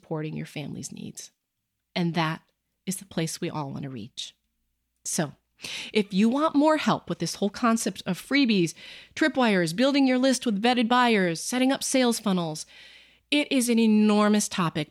your family's needs. And that is the place we all want to reach. So, if you want more help with this whole concept of freebies, tripwires, building your list with vetted buyers, setting up sales funnels, it is an enormous topic,